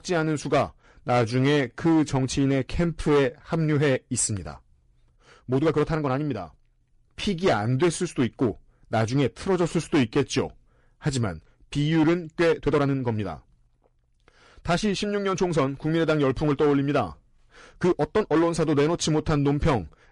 않은 수가 나중에 그 정치인의 캠프에 합류해 있습니다. 모두가 그렇다는 건 아닙니다. 픽이 안 됐을 수도 있고 나중에 틀어졌을 수도 있겠죠. 하지만 비율은 꽤 되더라는 겁니다. 다시 16년 총선 국민의당 열풍을 떠올립니다. 그 어떤 언론사도 내놓지 못한 논평,